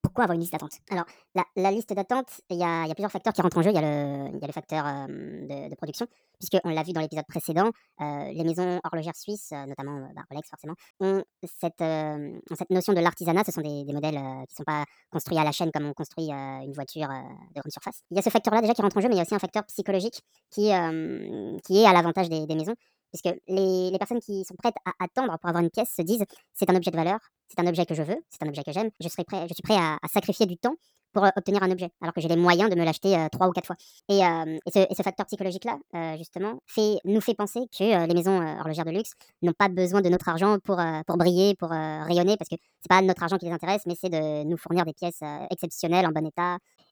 pourquoi avoir une liste d'attente Alors, la, la liste d'attente, il y, y a plusieurs facteurs qui rentrent en jeu. Il y, y a le facteur de, de production, puisqu'on l'a vu dans l'épisode précédent, euh, les maisons horlogères suisses, notamment bah, Rolex, forcément, ont cette, euh, ont cette notion de l'artisanat. Ce sont des, des modèles euh, qui ne sont pas construit à la chaîne comme on construit euh, une voiture euh, de grande surface. Il y a ce facteur-là déjà qui rentre en jeu, mais il y a aussi un facteur psychologique qui, euh, qui est à l'avantage des, des maisons, puisque les, les personnes qui sont prêtes à attendre pour avoir une pièce se disent c'est un objet de valeur, c'est un objet que je veux, c'est un objet que j'aime, je, serai prêt, je suis prêt à, à sacrifier du temps pour euh, obtenir un objet, alors que j'ai les moyens de me l'acheter euh, trois ou quatre fois. Et, euh, et, ce, et ce facteur psychologique-là, euh, justement, fait, nous fait penser que euh, les maisons euh, horlogères de luxe n'ont pas besoin de notre argent pour, euh, pour briller, pour euh, rayonner, parce que ce n'est pas notre argent qui les intéresse, mais c'est de nous fournir des pièces euh, exceptionnelles, en bon état,